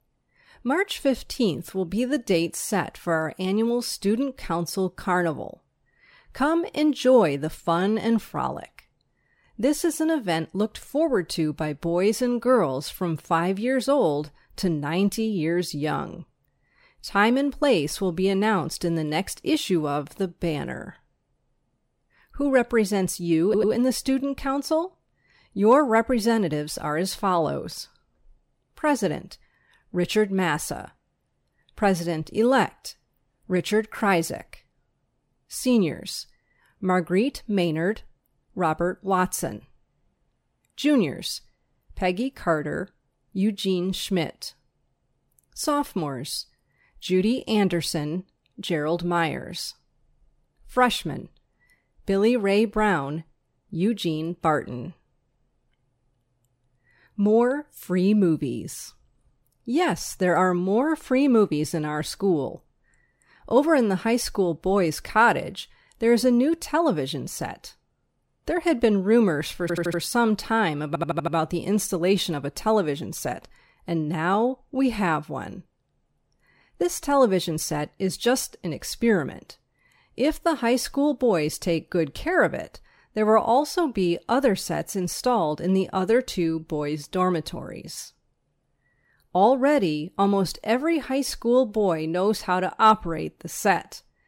March 15th will be the date set for our annual Student Council Carnival. Come enjoy the fun and frolic. This is an event looked forward to by boys and girls from five years old to 90 years young. Time and place will be announced in the next issue of The Banner. Who represents you in the Student Council? Your representatives are as follows. President, Richard Massa. President-elect, Richard Kryzek. Seniors, Marguerite Maynard, Robert Watson. Juniors, Peggy Carter, Eugene Schmidt. Sophomores, Judy Anderson, Gerald Myers. Freshmen, Billy Ray Brown, Eugene Barton. More free movies. Yes, there are more free movies in our school. Over in the high school boys' cottage, there is a new television set. There had been rumors for some time about the installation of a television set, and now we have one. This television set is just an experiment. If the high school boys take good care of it, there will also be other sets installed in the other two boys' dormitories already almost every high school boy knows how to operate the set